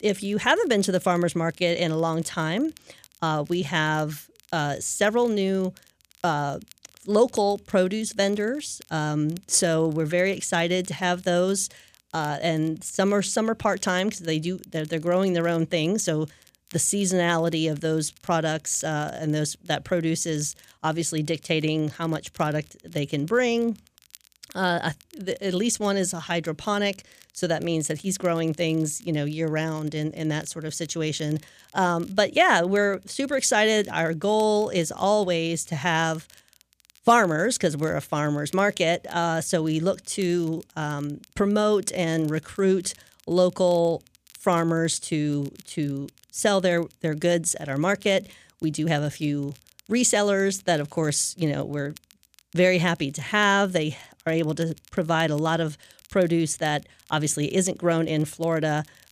if you haven't been to the farmer's market in a long time, uh, we have uh, several new. Uh, local produce vendors um, so we're very excited to have those uh, and some are, some are part-time because they do they're, they're growing their own things so the seasonality of those products uh, and those that produce is obviously dictating how much product they can bring uh, at least one is a hydroponic so that means that he's growing things you know year round in, in that sort of situation um, but yeah we're super excited our goal is always to have, Farmers, because we're a farmers' market, uh, so we look to um, promote and recruit local farmers to to sell their their goods at our market. We do have a few resellers that, of course, you know we're very happy to have. They are able to provide a lot of produce that obviously isn't grown in Florida